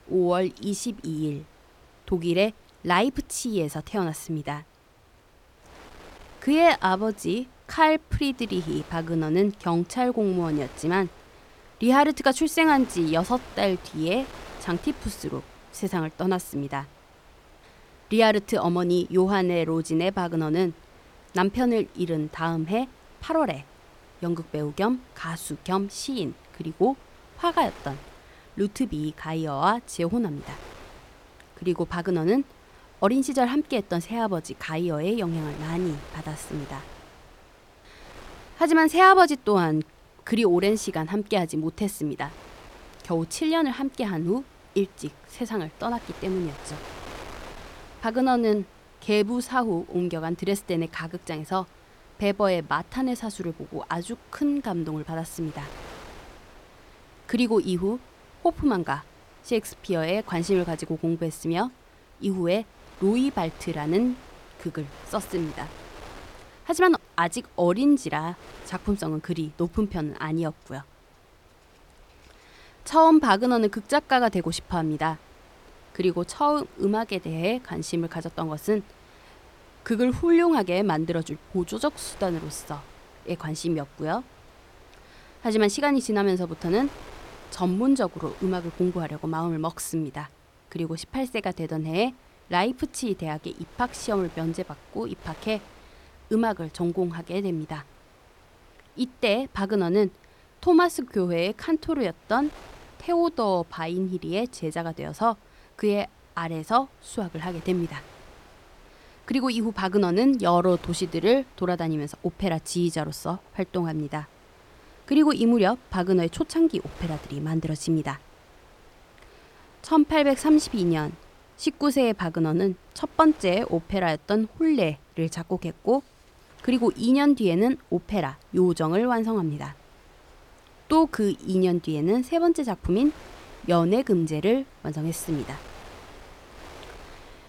5월 22일 독일의 라이프치히에서 태어났습니다. 그의 아버지 칼 프리드리히 바그너는 경찰 공무원이었지만 리하르트가 출생한지 여섯 달 뒤에 장티푸스로 세상을 떠났습니다. 리하르트 어머니 요한네 로진의 바그너는 남편을 잃은 다음 해 8월에 연극배우 겸 가수 겸 시인 그리고 화가였던 루트비 가이어와 재혼합니다. 그리고 박은어는 어린 시절 함께했던 새아버지 가이어에 영향을 많이 받았습니다. 하지만 새아버지 또한 그리 오랜 시간 함께하지 못했습니다. 겨우 7년을 함께한 후 일찍 세상을 떠났기 때문이었죠. 박은어는 개부사후 옮겨간 드레스덴의 가극장에서 베버의 마탄의 사수를 보고 아주 큰 감동을 받았습니다. 그리고 이후 호프만과 셰익스피어에 관심을 가지고 공부했으며 이후에 로이발트라는 극을 썼습니다. 하지만 아직 어린지라 작품성은 그리 높은 편은 아니었고요. 처음 바그너는 극작가가 되고 싶어합니다. 그리고 처음 음악에 대해 관심을 가졌던 것은 그을 훌륭하게 만들어줄 보조적 수단으로서의 관심이었고요. 하지만 시간이 지나면서부터는 전문적으로 음악을 공부하려고 마음을 먹습니다. 그리고 18세가 되던 해에 라이프치히 대학의 입학 시험을 면제받고 입학해 음악을 전공하게 됩니다. 이때 바그너는 토마스 교회의 칸토르였던 테오더 바인히리의 제자가 되어서 그의 아래서 수학을 하게 됩니다. 그리고 이후 바그너는 여러 도시들을 돌아다니면서 오페라 지휘자로서 활동합니다. 그리고 이 무렵 바그너의 초창기 오페라들이 만들어집니다. 1832년 19세의 바그너는 첫 번째 오페라였던 홀레를 작곡했고 그리고 2년 뒤에는 오페라 요정을 완성합니다. 또그 2년 뒤에는 세 번째 작품인 연애금제를 완성했습니다.